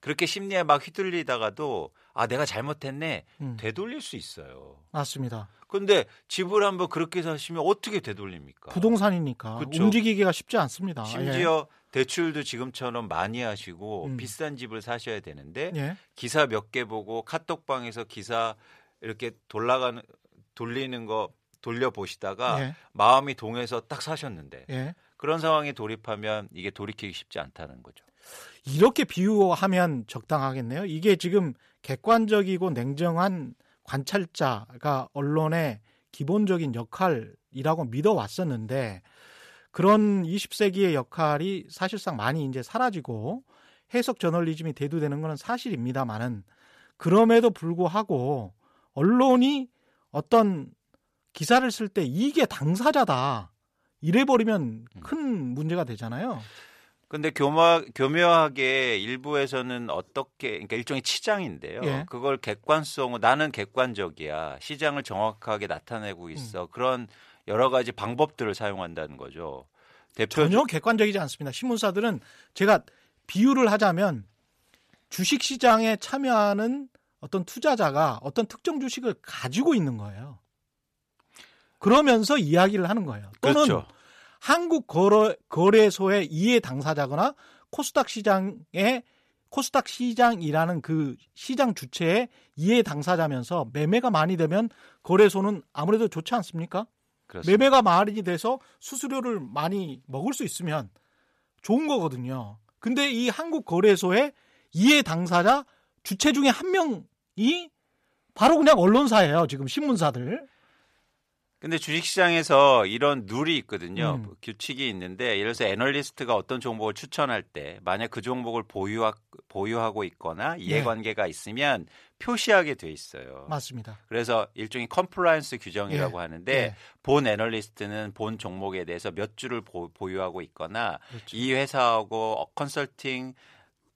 그렇게 심리에 막 휘둘리다가도 아, 내가 잘못했네. 음. 되돌릴 수 있어요. 맞습니다. 근데 집을 한번 그렇게 사시면 어떻게 되돌립니까? 부동산이니까 그쵸? 움직이기가 쉽지 않습니다. 심지어 예. 대출도 지금처럼 많이 하시고 음. 비싼 집을 사셔야 되는데 예. 기사 몇개 보고 카톡방에서 기사 이렇게 돌아가는 돌리는 거 돌려 보시다가 예. 마음이 동해서 딱 사셨는데 예. 그런 상황에 돌입하면 이게 돌이키기 쉽지 않다는 거죠. 이렇게 비유하면 적당하겠네요. 이게 지금 객관적이고 냉정한 관찰자가 언론의 기본적인 역할이라고 믿어 왔었는데 그런 (20세기의) 역할이 사실상 많이 이제 사라지고 해석 저널리즘이 대두되는 거는 사실입니다만은 그럼에도 불구하고 언론이 어떤 기사를 쓸때 이게 당사자다 이래버리면 큰 문제가 되잖아요 근데 교마, 교묘하게 일부에서는 어떻게 그러니 일종의 치장인데요 예. 그걸 객관성 나는 객관적이야 시장을 정확하게 나타내고 있어 음. 그런 여러 가지 방법들을 사용한다는 거죠. 전혀 객관적이지 않습니다. 신문사들은 제가 비유를 하자면 주식 시장에 참여하는 어떤 투자자가 어떤 특정 주식을 가지고 있는 거예요. 그러면서 이야기를 하는 거예요. 또는 한국 거래소의 이해 당사자거나 코스닥 시장의 코스닥 시장이라는 그 시장 주체의 이해 당사자면서 매매가 많이 되면 거래소는 아무래도 좋지 않습니까? 그렇습니다. 매매가 마련이 돼서 수수료를 많이 먹을 수 있으면 좋은 거거든요. 근데 이 한국거래소의 이해 당사자 주체 중에 한 명이 바로 그냥 언론사예요. 지금 신문사들. 근데 주식시장에서 이런 룰이 있거든요. 음. 뭐 규칙이 있는데 예를 들어서 애널리스트가 어떤 종목을 추천할 때 만약 그 종목을 보유하고 있거나 이해관계가 네. 예 있으면 표시하게 돼 있어요. 맞습니다. 그래서 일종의 컴플라이언스 규정이라고 네. 하는데 네. 본 애널리스트는 본 종목에 대해서 몇 줄을 보유하고 있거나 그렇죠. 이 회사하고 컨설팅